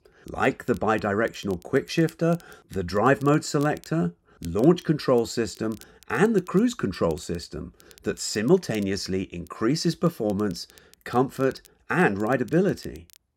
like the bi directional quick shifter, the drive mode selector, launch control system, and the cruise control system that simultaneously increases performance, comfort, and rideability.